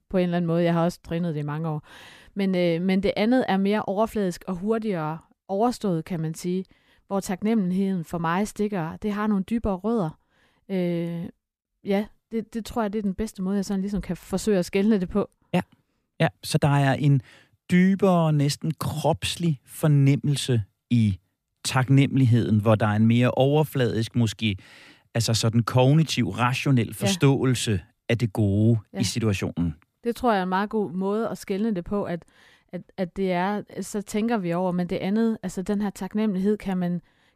på en eller anden måde, jeg har også trænet det i mange år. Men, øh, men det andet er mere overfladisk og hurtigere overstået, kan man sige, hvor taknemmeligheden for mig stikker, det har nogle dybere rødder. Øh, ja, det, det tror jeg, det er den bedste måde, jeg sådan ligesom kan forsøge at skældne det på, Ja, så der er en dybere, næsten kropslig fornemmelse i taknemmeligheden, hvor der er en mere overfladisk måske altså sådan kognitiv, rationel forståelse ja. af det gode ja. i situationen. Det tror jeg er en meget god måde at skælne det på, at, at, at det er så tænker vi over, men det andet, altså den her taknemmelighed kan man